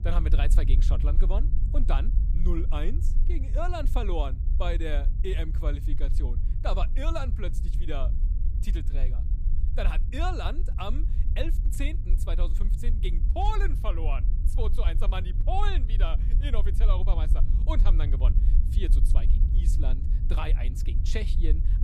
Dann haben wir 3-2 gegen Schottland gewonnen und dann 0-1 gegen Irland verloren bei der EM-Qualifikation. Da war Irland plötzlich wieder Titelträger. Dann hat Irland am 11.10.2015 gegen Polen verloren. 2 zu 1, dann waren die Polen wieder inoffiziell Europameister und haben dann gewonnen. 4 zu 2 gegen Island, 3 zu 1 gegen Tschechien,